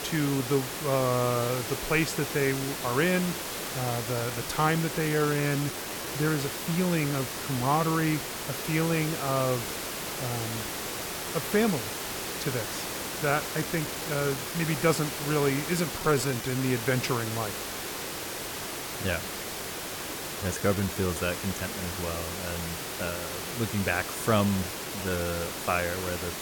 To the uh, the place that they are in, uh, the the time that they are in, there is a feeling of camaraderie, a feeling of, um, of family to this that I think uh, maybe doesn't really isn't present in the adventuring life. Yeah, scarpin yes, feels that contentment as well. And uh, looking back from the fire where the